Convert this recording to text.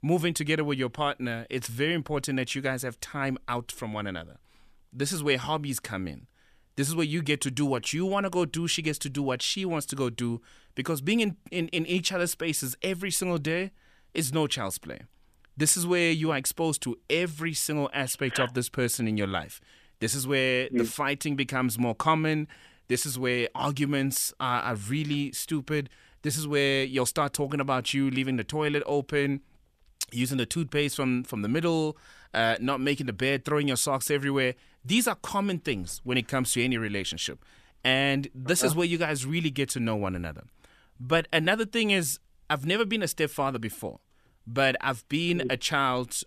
move in together with your partner, it's very important that you guys have time out from one another. This is where hobbies come in. This is where you get to do what you want to go do. She gets to do what she wants to go do because being in, in, in each other's spaces every single day is no child's play. This is where you are exposed to every single aspect yeah. of this person in your life. This is where the fighting becomes more common. This is where arguments are, are really stupid. This is where you'll start talking about you, leaving the toilet open, using the toothpaste from, from the middle, uh, not making the bed, throwing your socks everywhere. These are common things when it comes to any relationship. And this uh-huh. is where you guys really get to know one another. But another thing is, I've never been a stepfather before, but I've been a child